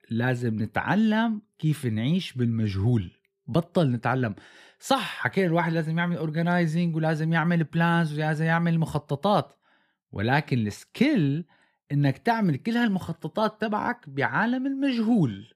لازم نتعلم كيف نعيش بالمجهول بطل نتعلم صح حكينا الواحد لازم يعمل أورجانيزنج ولازم يعمل بلانز ولازم يعمل مخططات ولكن السكيل انك تعمل كل هالمخططات تبعك بعالم المجهول